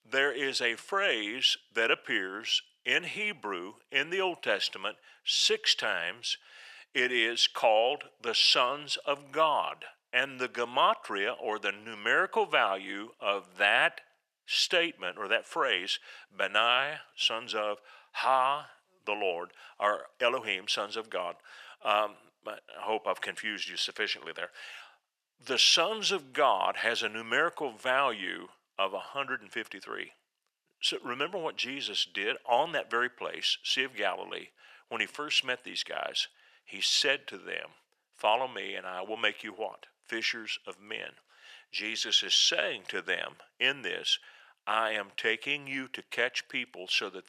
there is a phrase that appears in hebrew in the old testament six times it is called the sons of god and the gematria, or the numerical value of that statement or that phrase benai sons of ha the lord are elohim sons of god um, i hope i've confused you sufficiently there the sons of god has a numerical value of 153 so remember what jesus did on that very place sea of galilee when he first met these guys he said to them, Follow me, and I will make you what? Fishers of men. Jesus is saying to them in this, I am taking you to catch people so that